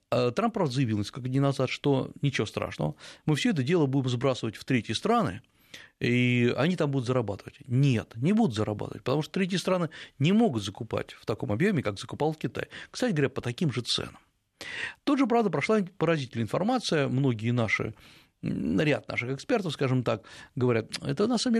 Трамп разъявился, несколько дней назад, что ничего страшного. Мы все это дело будем сбрасывать в третьи страны. И они там будут зарабатывать. Нет, не будут зарабатывать, потому что третьи страны не могут закупать в таком объеме, как закупал Китай. Кстати говоря, по таким же ценам. Тут же, правда, прошла поразительная информация. Многие наши, ряд наших экспертов, скажем так, говорят, это на самом